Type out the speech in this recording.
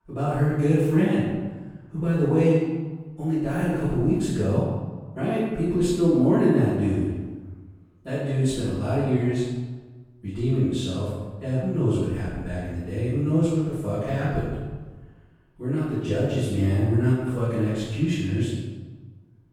about her good friend, who, by the way, only died a couple weeks ago, right? People are still mourning that dude. That dude spent a lot of years redeeming himself. Yeah, who knows what happened back in the day? Who knows what the fuck happened? We're not the judges, man. We're not the fucking executioners.